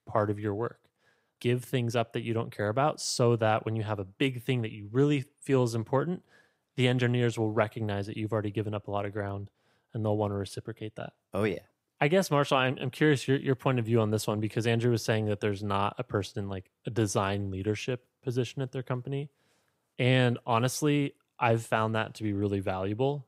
part of your work. Give things up that you don't care about so that when you have a big thing that you really feel is important, the engineers will recognize that you've already given up a lot of ground and they'll wanna reciprocate that. Oh, yeah. I guess Marshall, I'm I'm curious your your point of view on this one because Andrew was saying that there's not a person like a design leadership position at their company, and honestly, I've found that to be really valuable